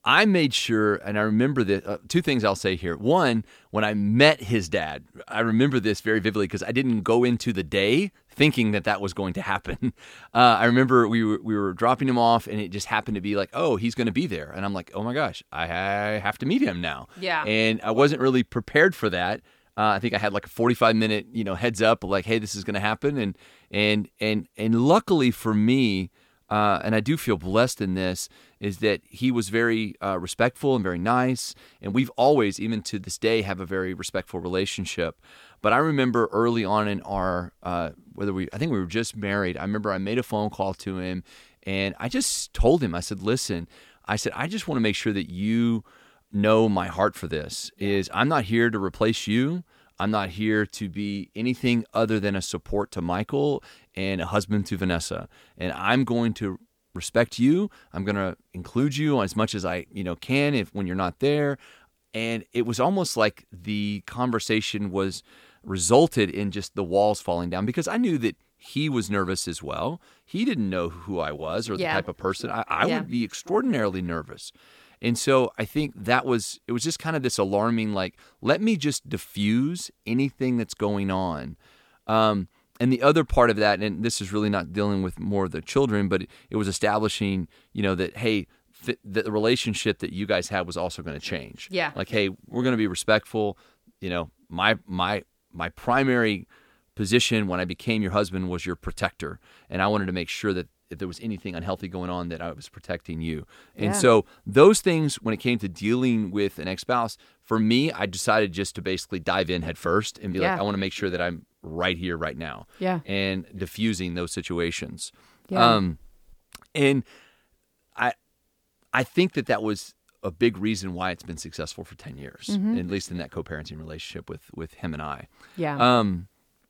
I made sure and I remember the uh, two things I'll say here. One, when I met his dad, I remember this very vividly because I didn't go into the day Thinking that that was going to happen, uh, I remember we were, we were dropping him off, and it just happened to be like, oh, he's going to be there, and I'm like, oh my gosh, I, I have to meet him now. Yeah, and I wasn't really prepared for that. Uh, I think I had like a 45 minute, you know, heads up like, hey, this is going to happen, and and and and luckily for me. And I do feel blessed in this is that he was very uh, respectful and very nice. And we've always, even to this day, have a very respectful relationship. But I remember early on in our, uh, whether we, I think we were just married, I remember I made a phone call to him and I just told him, I said, listen, I said, I just want to make sure that you know my heart for this is I'm not here to replace you. I'm not here to be anything other than a support to Michael. And a husband to Vanessa, and I'm going to respect you. I'm going to include you as much as I you know can if when you're not there. And it was almost like the conversation was resulted in just the walls falling down because I knew that he was nervous as well. He didn't know who I was or the yeah. type of person. I, I yeah. would be extraordinarily nervous, and so I think that was it. Was just kind of this alarming. Like, let me just diffuse anything that's going on. Um, and the other part of that and this is really not dealing with more of the children but it was establishing you know that hey the relationship that you guys had was also going to change yeah like hey we're going to be respectful you know my my my primary position when i became your husband was your protector and i wanted to make sure that if there was anything unhealthy going on that I was protecting you. Yeah. And so those things when it came to dealing with an ex-spouse, for me I decided just to basically dive in head first and be yeah. like I want to make sure that I'm right here right now. yeah, And diffusing those situations. Yeah. Um and I I think that that was a big reason why it's been successful for 10 years, mm-hmm. at least in that co-parenting relationship with with him and I. Yeah. Um